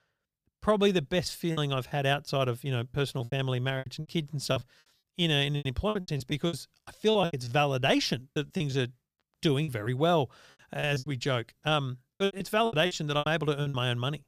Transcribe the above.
Probably the best feeling I've had outside of you know personal family marriage and kids and stuff, in, a, in an employment sense because I feel like it's validation that things are doing very well, as we joke. Um, but it's validation that I'm able to earn my own money.